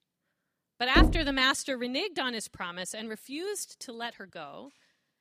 But after the master reneged on his promise and refused to let her go,